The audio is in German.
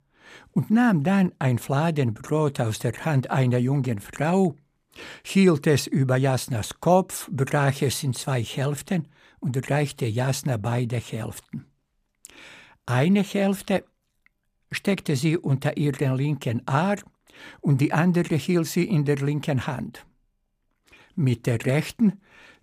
und nahm dann ein Fladenbrot aus der Hand einer jungen Frau, hielt es über Jasnas Kopf, brach es in zwei Hälften und reichte Jasna beide Hälften. Eine Hälfte steckte sie unter ihren linken Arm, und die andere hielt sie in der linken Hand. Mit der rechten